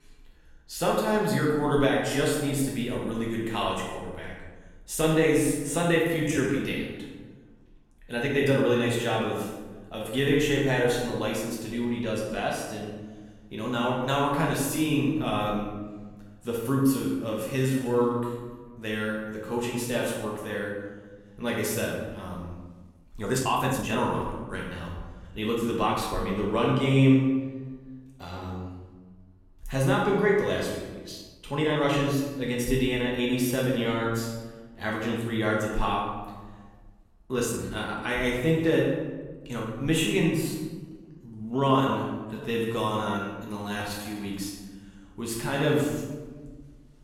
Sometimes your quarterback just needs to be a really good college quarterback. Sundays, Sunday future be damned. And I think they've done a really nice job of, of giving Shea Patterson the license to do what he does best. And you know now now we're kind of seeing um, the fruits of, of his work there, the coaching staff's work there and like i said, um, you know, this offense in general right now, and you look through the box score, i mean, the run game um, has not been great the last few weeks. 29 rushes against indiana, 87 yards, averaging three yards a pop. listen, uh, I, I think that, you know, michigan's run that they've gone on in the last few weeks was kind of,